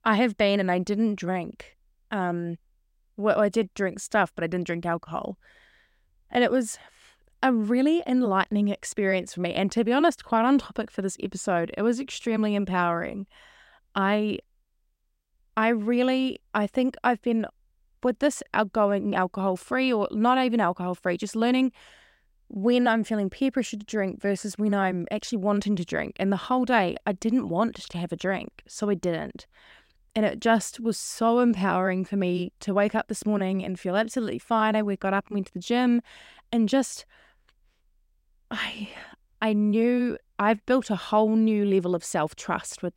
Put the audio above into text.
I have been and I didn't drink, um, well I did drink stuff but I didn't drink alcohol and it was a really enlightening experience for me and to be honest quite on topic for this episode, it was extremely empowering, I I really, I think I've been with this going alcohol free or not even alcohol free, just learning when I'm feeling peer pressure to drink versus when I'm actually wanting to drink and the whole day I didn't want to have a drink so I didn't. And it just was so empowering for me to wake up this morning and feel absolutely fine. I got up and went to the gym and just i I knew I've built a whole new level of self-trust with